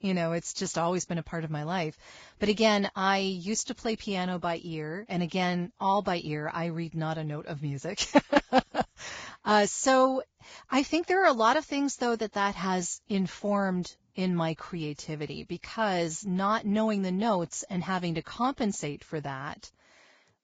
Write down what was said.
you know, it's just always been a part of my life. But again, I used to play piano by ear, and again, all by ear, I read not a note of music. uh, so I think there are a lot of things, though, that that has informed in my creativity because not knowing the notes and having to compensate for that,